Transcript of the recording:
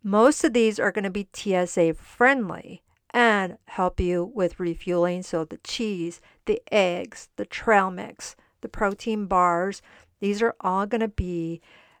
most of these are going to be TSA friendly and help you with refueling. So, the cheese, the eggs, the trail mix, the protein bars, these are all going to be